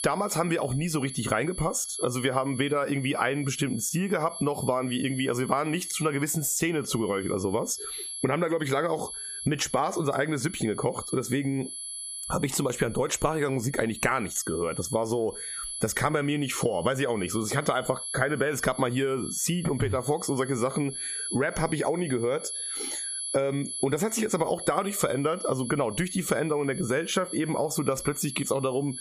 damals haben wir auch nie so richtig reingepasst. Also wir haben weder irgendwie einen bestimmten Stil gehabt, noch waren wir irgendwie, also wir waren nicht zu einer gewissen Szene zugereicht. oder sowas. Und haben da, glaube ich, lange auch mit Spaß unser eigenes Süppchen gekocht. Und deswegen habe ich zum Beispiel an deutschsprachiger Musik eigentlich gar nichts gehört. Das war so. Das kam bei mir nicht vor, weiß ich auch nicht. Ich hatte einfach keine Bands. Es gab mal hier Seed und Peter Fox und solche Sachen. Rap habe ich auch nie gehört. Und das hat sich jetzt aber auch dadurch verändert, also genau, durch die Veränderung in der Gesellschaft, eben auch so, dass plötzlich geht es auch darum,